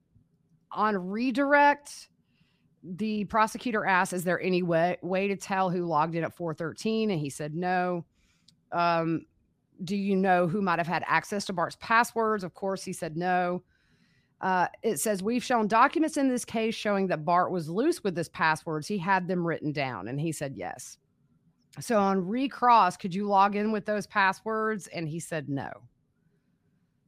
on redirect. The prosecutor asked, is there any way way to tell who logged in at 413? And he said, no. Um, Do you know who might have had access to Bart's passwords? Of course, he said no. Uh, it says we've shown documents in this case showing that Bart was loose with his passwords. He had them written down, and he said yes. So on recross, could you log in with those passwords? And he said no.